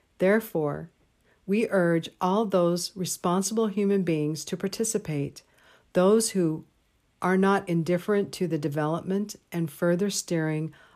Therefore, we urge all those responsible human beings to participate, those who are not indifferent to the development and further steering